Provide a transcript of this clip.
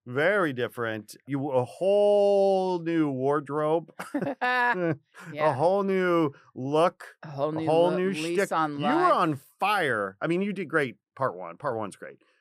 Very different. You a whole new wardrobe. yeah. A whole new look. A whole new stick. You were on fire. I mean, you did great. Part one. Part one's great.